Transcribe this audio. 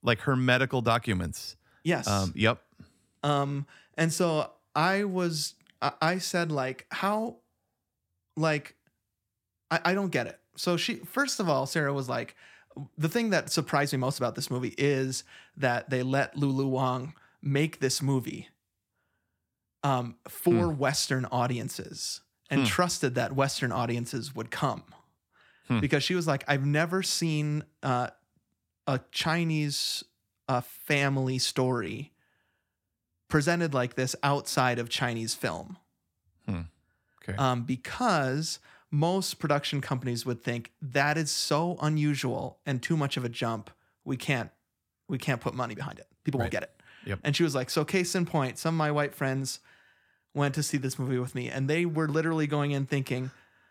Like her medical documents. Yes. Um, yep. Um. And so I was. I said, like, how, like, I, I don't get it. So she first of all, Sarah was like, the thing that surprised me most about this movie is that they let Lulu Wang make this movie. Um, for hmm. Western audiences and hmm. trusted that Western audiences would come, hmm. because she was like, I've never seen uh. A Chinese uh, family story presented like this outside of Chinese film, hmm. okay. Um, because most production companies would think that is so unusual and too much of a jump, we can't we can't put money behind it. People right. won't get it. Yep. And she was like, "So, case in point, some of my white friends went to see this movie with me, and they were literally going in thinking